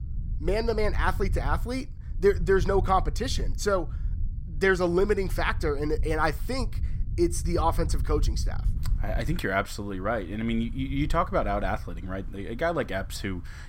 Man to man, athlete to athlete, there there's no competition. So there's a limiting factor in, and I think it's the offensive coaching staff. I, I think you're absolutely right. And I mean you you talk about out athleting, right? A guy like Epps who,